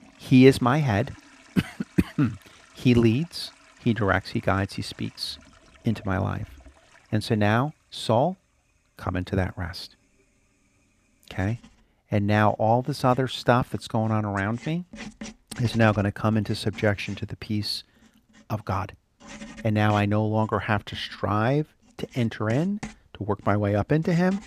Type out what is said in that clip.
he is my head he leads he directs he guides he speaks into my life and so now saul come into that rest okay and now, all this other stuff that's going on around me is now going to come into subjection to the peace of God. And now I no longer have to strive to enter in, to work my way up into Him,